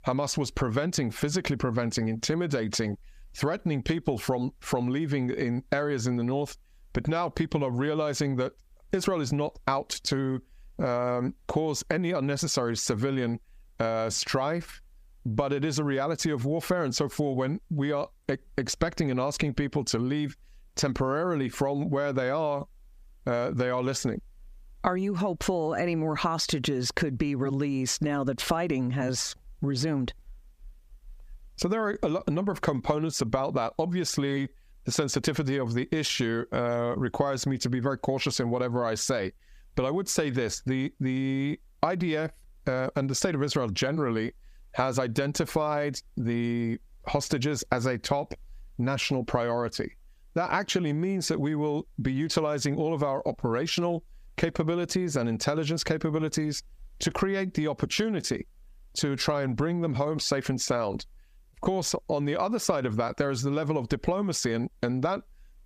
Hamas was preventing, physically preventing, intimidating, threatening people from, from leaving in areas in the north. But now people are realizing that Israel is not out to um, cause any unnecessary civilian uh, strife, but it is a reality of warfare and so forth. When we are e- expecting and asking people to leave temporarily from where they are, uh, they are listening. Are you hopeful any more hostages could be released now that fighting has? Resumed. So there are a, lo- a number of components about that. Obviously, the sensitivity of the issue uh, requires me to be very cautious in whatever I say. But I would say this the, the IDF uh, and the state of Israel generally has identified the hostages as a top national priority. That actually means that we will be utilizing all of our operational capabilities and intelligence capabilities to create the opportunity. To try and bring them home safe and sound. Of course, on the other side of that, there is the level of diplomacy. And, and that